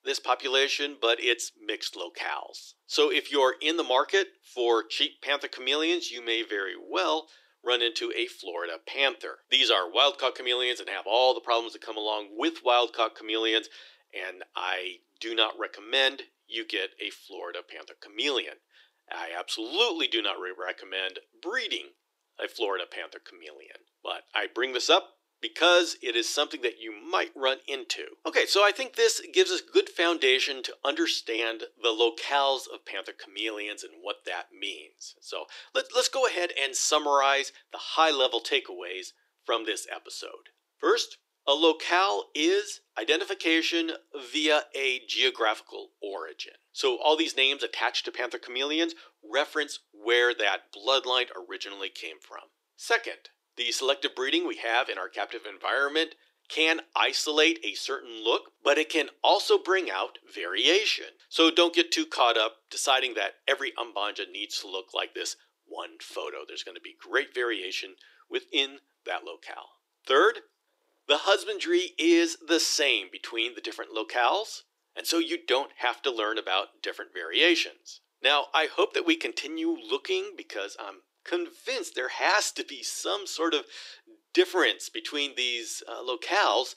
this population, but it's mixed locales. So if you're in the market, for cheap panther chameleons you may very well run into a florida panther. These are wild chameleons and have all the problems that come along with wild chameleons and I do not recommend you get a florida panther chameleon. I absolutely do not re- recommend breeding a florida panther chameleon. But I bring this up because it is something that you might run into. Okay, so I think this gives us good foundation to understand the locales of panther chameleons and what that means. So let's, let's go ahead and summarize the high level takeaways from this episode. First, a locale is identification via a geographical origin. So all these names attached to panther chameleons reference where that bloodline originally came from. Second, the selective breeding we have in our captive environment can isolate a certain look, but it can also bring out variation. So don't get too caught up deciding that every umbanja needs to look like this one photo. There's going to be great variation within that locale. Third, the husbandry is the same between the different locales, and so you don't have to learn about different variations. Now, I hope that we continue looking because I'm Convinced there has to be some sort of difference between these uh, locales,